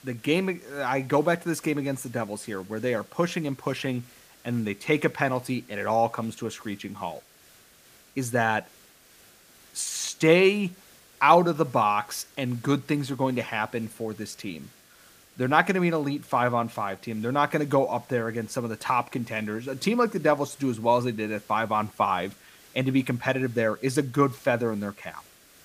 The game, I go back to this game against the Devils here, where they are pushing and pushing, and they take a penalty and it all comes to a screeching halt. Is that stay out of the box and good things are going to happen for this team? they're not going to be an elite 5 on 5 team. They're not going to go up there against some of the top contenders. A team like the Devils to do as well as they did at 5 on 5 and to be competitive there is a good feather in their cap.